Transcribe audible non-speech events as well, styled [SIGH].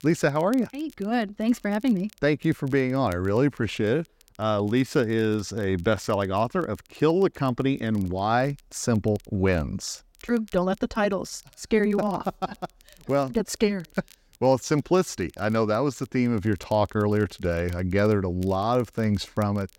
Lisa, how are you? Hey, good. Thanks for having me. Thank you for being on. I really appreciate it. Uh, Lisa is a best-selling author of "Kill the Company" and "Why Simple Wins." True. Don't let the titles scare you off. [LAUGHS] well, [LAUGHS] get scared. Well, simplicity. I know that was the theme of your talk earlier today. I gathered a lot of things from it,